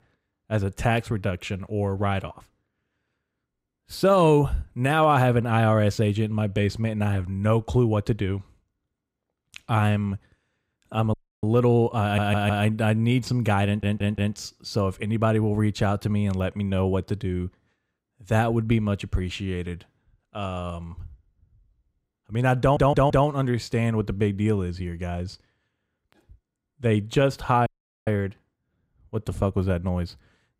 as a tax reduction or write off. So now I have an IRS agent in my basement and I have no clue what to do i'm I'm a little i I need some guidance, so if anybody will reach out to me and let me know what to do, that would be much appreciated um I mean, I don't understand what the big deal is here guys. they just hired what the fuck was that noise?